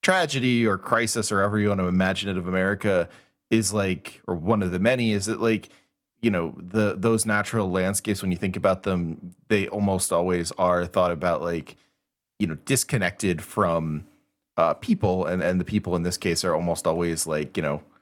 tragedy or crisis or whatever you want to imagine it of America is like or one of the many is that like you know the those natural landscapes when you think about them they almost always are thought about like you know disconnected from. Uh, people and and the people in this case are almost always like you know